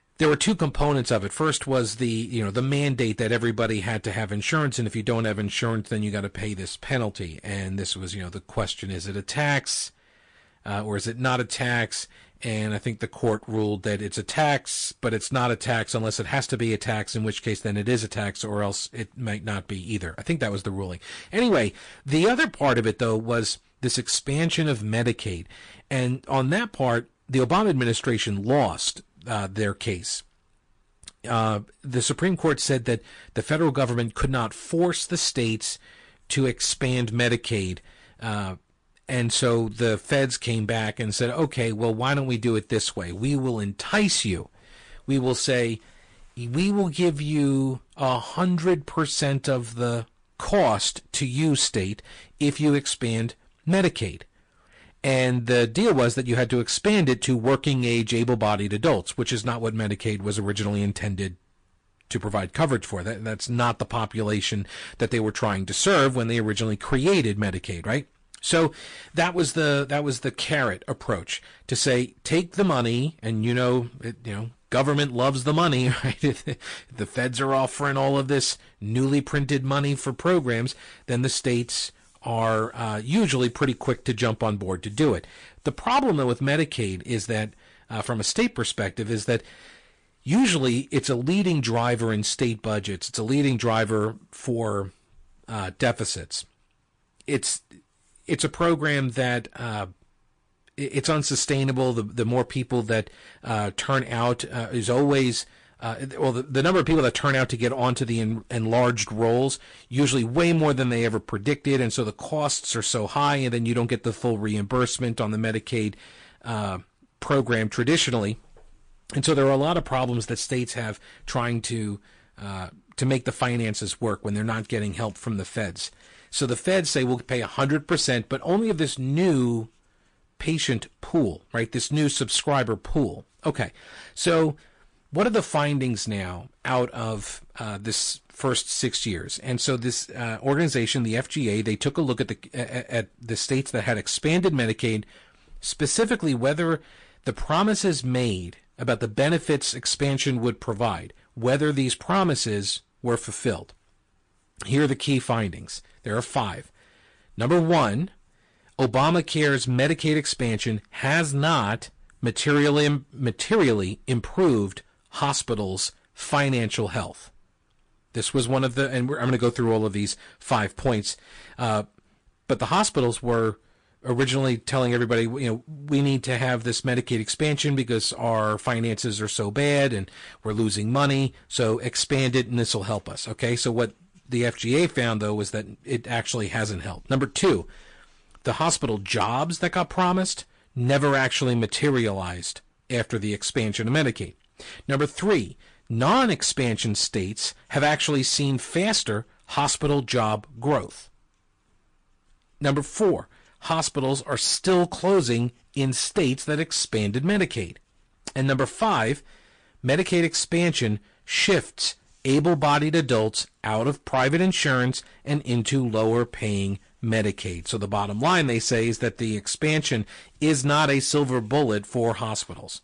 there were two components of it. First was the, you know, the mandate that everybody had to have insurance and if you don't have insurance then you got to pay this penalty. And this was, you know, the question is it a tax uh, or is it not a tax? And I think the court ruled that it's a tax, but it's not a tax unless it has to be a tax in which case then it is a tax or else it might not be either. I think that was the ruling. Anyway, the other part of it though was this expansion of Medicaid. And on that part, the Obama administration lost. Uh, their case uh, the supreme court said that the federal government could not force the states to expand medicaid uh, and so the feds came back and said okay well why don't we do it this way we will entice you we will say we will give you a hundred percent of the cost to you state if you expand medicaid and the deal was that you had to expand it to working-age, able-bodied adults, which is not what Medicaid was originally intended to provide coverage for. That, that's not the population that they were trying to serve when they originally created Medicaid, right? So that was the that was the carrot approach to say, take the money, and you know, it, you know, government loves the money. right? the feds are offering all of this newly printed money for programs, then the states are uh, usually pretty quick to jump on board to do it. The problem though with Medicaid is that uh, from a state perspective is that usually it's a leading driver in state budgets. It's a leading driver for uh, deficits. Its It's a program that uh, it's unsustainable. The, the more people that uh, turn out uh, is always, uh, well, the, the number of people that turn out to get onto the in, enlarged roles, usually way more than they ever predicted. And so the costs are so high, and then you don't get the full reimbursement on the Medicaid uh, program traditionally. And so there are a lot of problems that states have trying to, uh, to make the finances work when they're not getting help from the feds. So the feds say we'll pay 100%, but only of this new patient pool, right? This new subscriber pool. Okay. So. What are the findings now out of uh, this first six years? And so, this uh, organization, the FGA, they took a look at the at the states that had expanded Medicaid, specifically whether the promises made about the benefits expansion would provide, whether these promises were fulfilled. Here are the key findings. There are five. Number one, Obamacare's Medicaid expansion has not materially materially improved. Hospitals' financial health. This was one of the, and we're, I'm going to go through all of these five points. Uh, but the hospitals were originally telling everybody, you know, we need to have this Medicaid expansion because our finances are so bad and we're losing money. So expand it and this will help us. Okay. So what the FGA found though was that it actually hasn't helped. Number two, the hospital jobs that got promised never actually materialized after the expansion of Medicaid. Number three, non expansion states have actually seen faster hospital job growth. Number four, hospitals are still closing in states that expanded Medicaid. And number five, Medicaid expansion shifts able bodied adults out of private insurance and into lower paying Medicaid. So the bottom line, they say, is that the expansion is not a silver bullet for hospitals.